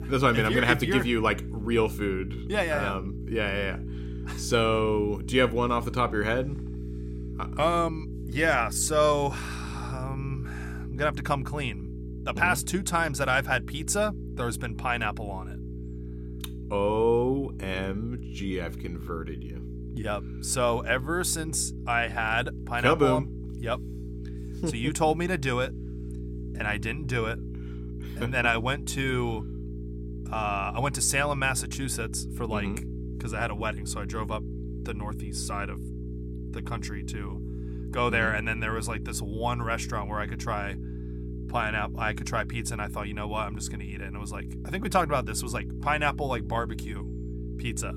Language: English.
That's what I mean. I'm gonna have to give you like real food. Yeah, yeah, um, yeah, yeah, yeah. So, do you have one off the top of your head? Um, yeah. So, um, I'm gonna have to come clean. The past mm-hmm. two times that I've had pizza, there's been pineapple on it. Omg, I've converted you. Yep. So ever since I had pineapple, yep. So you told me to do it. And I didn't do it, and then I went to uh, I went to Salem, Massachusetts for like because mm-hmm. I had a wedding, so I drove up the northeast side of the country to go there. Mm-hmm. And then there was like this one restaurant where I could try pineapple. I could try pizza, and I thought, you know what, I'm just gonna eat it. And it was like I think we talked about this it was like pineapple like barbecue pizza,